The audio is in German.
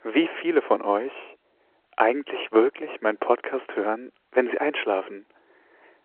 wie viele von euch eigentlich wirklich meinen Podcast hören, wenn sie einschlafen.